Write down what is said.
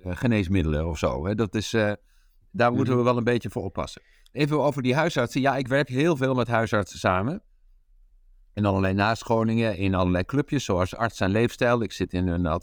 uh, geneesmiddelen of zo. Hè. Dat is, uh, daar moeten mm-hmm. we wel een beetje voor oppassen. Even over die huisartsen. Ja, ik werk heel veel met huisartsen samen. En allerlei naschoningen, in allerlei clubjes, zoals Arts en Leefstijl. Ik zit in een